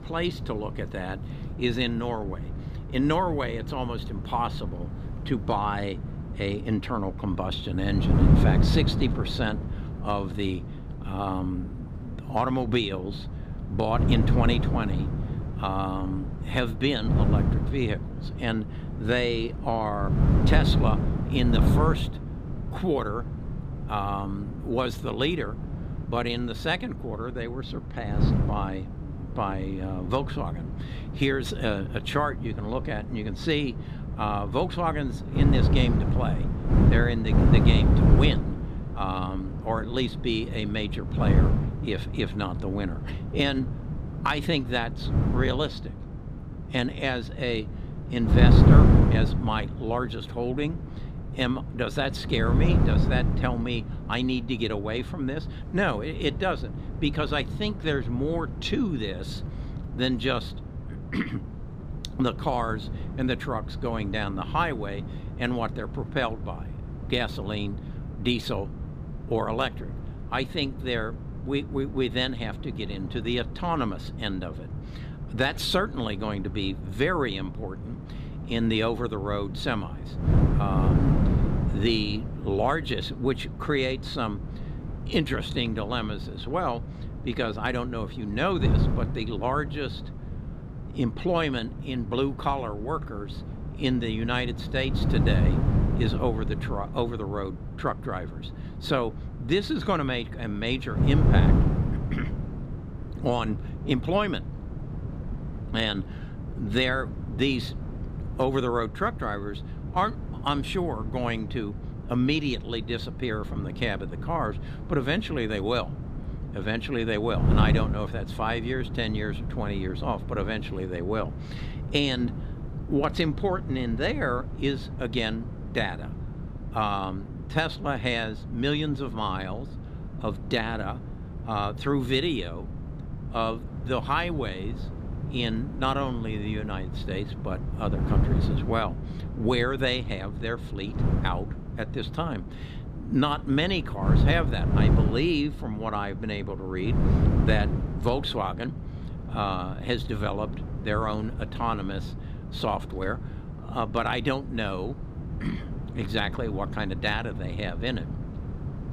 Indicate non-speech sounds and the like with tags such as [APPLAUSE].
place to look at that is in Norway. In Norway, it's almost impossible to buy an internal combustion engine. In fact, 60% of the um, automobiles bought in 2020 um, have been electric vehicles. And they are Tesla in the first quarter. Um, was the leader, but in the second quarter they were surpassed by by uh, Volkswagen. Here's a, a chart you can look at, and you can see uh, Volkswagen's in this game to play. They're in the the game to win, um, or at least be a major player, if if not the winner. And I think that's realistic. And as a investor, as my largest holding. Am, does that scare me? Does that tell me I need to get away from this? No, it, it doesn't, because I think there's more to this than just [CLEARS THROAT] the cars and the trucks going down the highway and what they're propelled by—gasoline, diesel, or electric. I think there we, we we then have to get into the autonomous end of it. That's certainly going to be very important in the over-the-road semis. Um, the largest, which creates some interesting dilemmas as well, because I don't know if you know this, but the largest employment in blue-collar workers in the United States today is over the tr- over-the-road truck drivers. So this is going to make a major impact [CLEARS THROAT] on employment, and there these. Over the road truck drivers aren't, I'm sure, going to immediately disappear from the cab of the cars, but eventually they will. Eventually they will. And I don't know if that's five years, 10 years, or 20 years off, but eventually they will. And what's important in there is, again, data. Um, Tesla has millions of miles of data uh, through video of the highways. In not only the United States, but other countries as well, where they have their fleet out at this time. Not many cars have that. I believe, from what I've been able to read, that Volkswagen uh, has developed their own autonomous software, uh, but I don't know [CLEARS THROAT] exactly what kind of data they have in it.